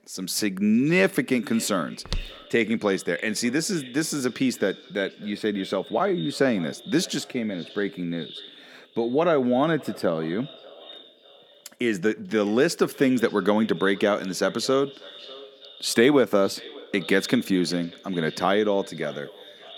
some significant concerns taking place there. And see, this is this is a piece that that you say to yourself, why are you saying this? This just came in, it's breaking news. But what I wanted to tell you is that the list of things that we're going to break out in this episode. Stay with us. It gets confusing. I'm gonna tie it all together.